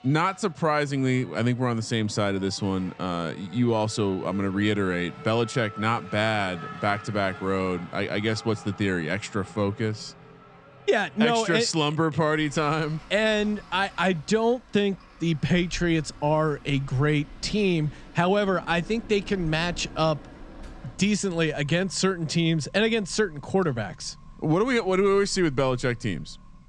not surprisingly I think we're on the same side of this one. Uh, you also I'm going to reiterate Belichick not bad back to back road. I, I guess what's the theory extra focus, yeah extra no, slumber and, party time. And I I don't think the Patriots are a great team. However, I think they can match up decently against certain teams and against certain quarterbacks. What do we what do we see with Belichick teams?